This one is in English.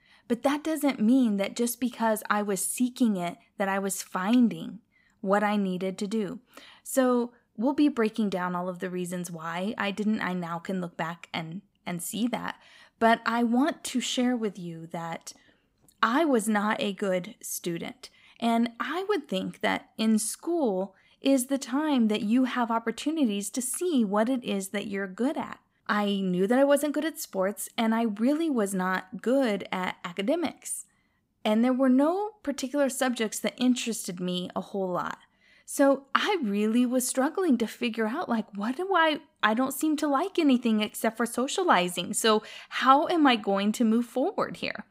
but that doesn't mean that just because i was seeking it that i was finding what i needed to do so we'll be breaking down all of the reasons why i didn't i now can look back and and see that but i want to share with you that i was not a good student and i would think that in school is the time that you have opportunities to see what it is that you're good at. I knew that I wasn't good at sports and I really was not good at academics. And there were no particular subjects that interested me a whole lot. So I really was struggling to figure out like, what do I, I don't seem to like anything except for socializing. So how am I going to move forward here?